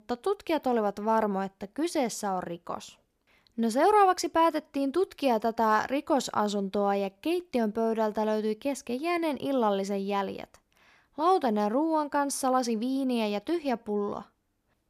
tutkijat olivat varmoja, että kyseessä on rikos. No seuraavaksi päätettiin tutkia tätä rikosasuntoa, ja keittiön pöydältä löytyi kesken jääneen illallisen jäljet. Lautana ruoan kanssa lasi viiniä ja tyhjä pullo.